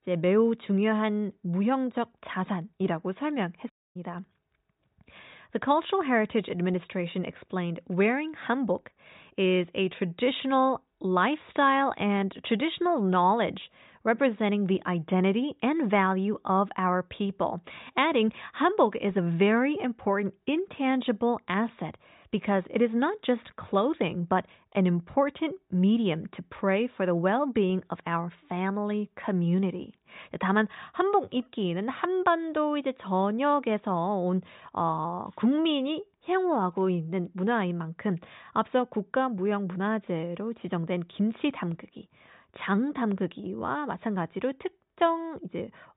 네, the cultural heritage administration explained wearing hanbok is a traditional lifestyle and traditional knowledge Representing the identity and value of our people, adding, hanbok is a very important intangible asset because it is not just clothing, but an important medium to pray for the well-being of our family community. 다만 한복 입기는 한반도 이제 전역에서 온 어, 국민이 행어하고 있는 문화인 만큼 앞서 국가무형문화재로 지정된 김치 담그기. 장담극이와 마찬가지로 특정 이제